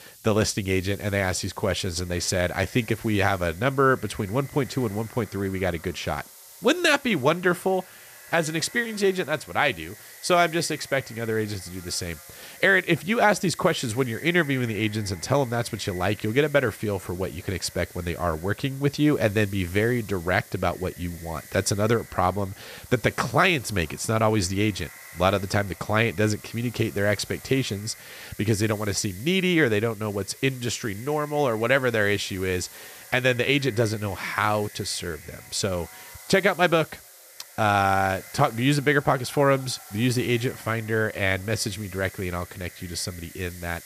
the listing agent and they asked these questions and they said, I think if we have a number between 1.2 and 1.3, we got a good shot. Wouldn't that be wonderful? As an experienced agent, that's what I do. So I'm just expecting other agents to do the same. Aaron, if you ask these questions when you're interviewing the agents and tell them that's what you like, you'll get a better feel for what you can expect when they are working with you and then be very direct about what you want. That's another problem that the clients make. It's not always the agent. A lot of the time, the client doesn't communicate their expectations because they don't want to seem needy or they don't know what's industry normal or whatever their issue is. And then the agent doesn't know how to serve them. So check out my book uh talk use the bigger pockets forums use the agent finder and message me directly and i'll connect you to somebody in that